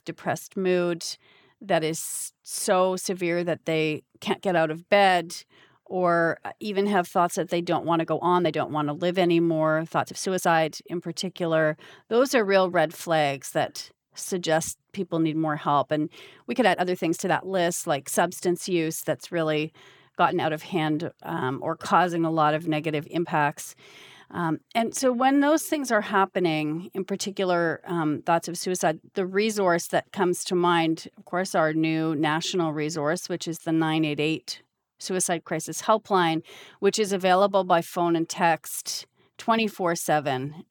depressed mood that is so severe that they can't get out of bed or even have thoughts that they don't wanna go on, they don't wanna live anymore, thoughts of suicide in particular. Those are real red flags that suggest people need more help. And we could add other things to that list, like substance use that's really gotten out of hand um, or causing a lot of negative impacts. Um, and so when those things are happening, in particular um, thoughts of suicide, the resource that comes to mind, of course, our new national resource, which is the 988. Suicide Crisis Helpline, which is available by phone and text, twenty four seven,